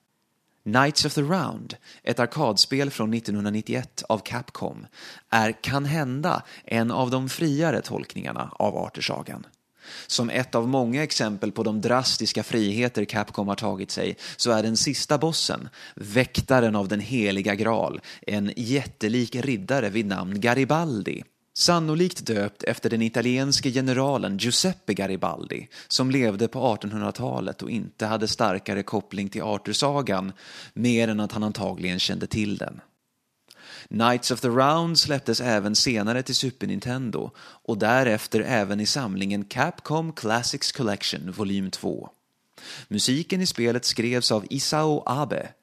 Knights of the Round, ett arkadspel från 1991 av Capcom, är kan hända en av de friare tolkningarna av Artersagan. Som ett av många exempel på de drastiska friheter Capcom har tagit sig, så är den sista bossen, väktaren av den heliga Graal, en jättelik riddare vid namn Garibaldi Sannolikt döpt efter den italienske generalen Giuseppe Garibaldi, som levde på 1800-talet och inte hade starkare koppling till Arthur-sagan, mer än att han antagligen kände till den. Knights of the Round släpptes även senare till Super Nintendo och därefter även i samlingen Capcom Classics Collection, volym 2. Musiken i spelet skrevs av Isao Abe,